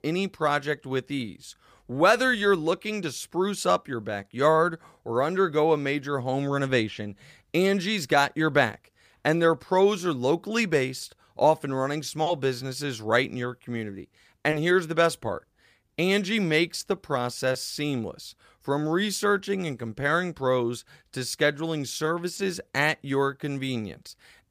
any project with ease. Whether you're looking to spruce up your backyard or undergo a major home renovation, Angie's got your back, and their pros are locally based, often running small businesses right in your community. And here's the best part. Angie makes the process seamless from researching and comparing pros to scheduling services at your convenience.